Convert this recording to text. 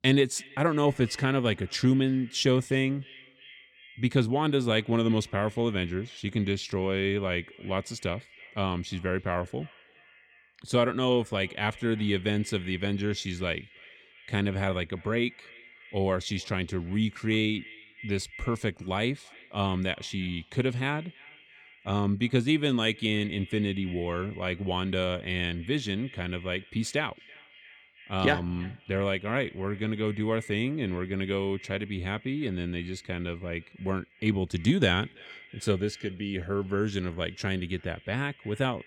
and it's i don't know if it's kind of like a truman show thing because wanda's like one of the most powerful avengers she can destroy like lots of stuff um, she's very powerful so i don't know if like after the events of the avengers she's like kind of had like a break or she's trying to recreate this perfect life um, that she could have had, um, because even like in Infinity War, like Wanda and Vision kind of like pieced out. Um yeah. they're like, all right, we're gonna go do our thing, and we're gonna go try to be happy, and then they just kind of like weren't able to do that, and so this could be her version of like trying to get that back without